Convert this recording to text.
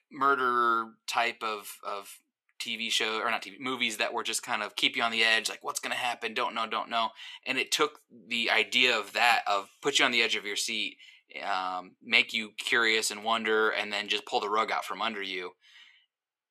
murder type of of tv show or not tv movies that were just kind of keep you on the edge like what's going to happen don't know don't know and it took the idea of that of put you on the edge of your seat um, make you curious and wonder and then just pull the rug out from under you